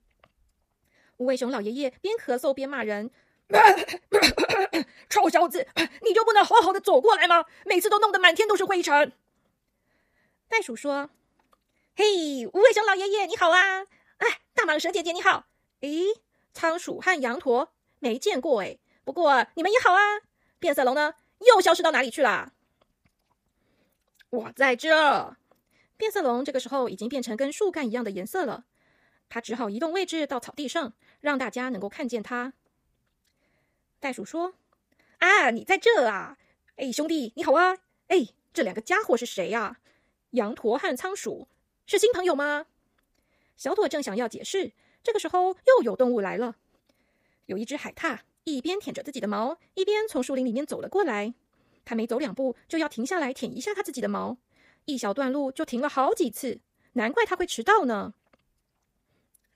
。五位熊老爷爷边咳嗽边骂人。臭小子，你就不能好好的走过来吗？每次都弄得满天都是灰尘。袋鼠说：“嘿，无尾熊老爷爷你好啊！哎，大蟒蛇姐姐你好！咦，仓鼠和羊驼没见过哎。不过你们也好啊。变色龙呢？又消失到哪里去了？”我在这。变色龙这个时候已经变成跟树干一样的颜色了，它只好移动位置到草地上，让大家能够看见它。袋鼠说：“啊，你在这啊！哎，兄弟，你好啊！哎，这两个家伙是谁呀、啊？羊驼和仓鼠是新朋友吗？”小朵正想要解释，这个时候又有动物来了。有一只海獭一边舔着自己的毛，一边从树林里面走了过来。他没走两步就要停下来舔一下他自己的毛，一小段路就停了好几次，难怪他会迟到呢